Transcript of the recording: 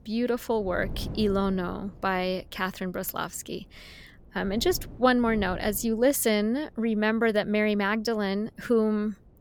beautiful work *Ilono* by Catherine Bruslavsky. Um, and just one more note: as you listen, remember that Mary Magdalene, whom